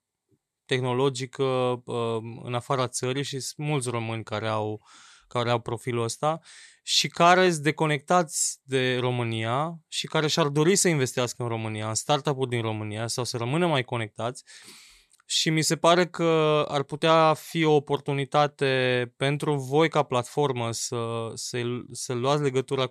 tehnologică uh, în afara țării și mulți români care au care au profilul ăsta și care sunt deconectați de România și care și-ar dori să investească în România, în startup-uri din România sau să rămână mai conectați. Și mi se pare că ar putea fi o oportunitate pentru voi ca platformă să, să, să luați legătura